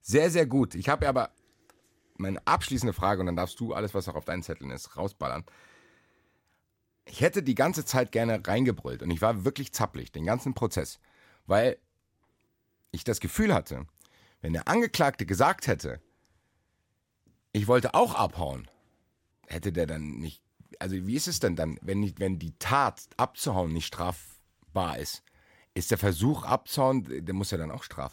sehr, sehr gut. Ich habe aber. Meine abschließende Frage und dann darfst du alles, was auch auf deinen Zetteln ist, rausballern. Ich hätte die ganze Zeit gerne reingebrüllt und ich war wirklich zappelig, den ganzen Prozess, weil ich das Gefühl hatte, wenn der Angeklagte gesagt hätte, ich wollte auch abhauen, hätte der dann nicht. Also, wie ist es denn dann, wenn die, wenn die Tat abzuhauen nicht strafbar ist? Ist der Versuch abzuhauen, der muss ja dann auch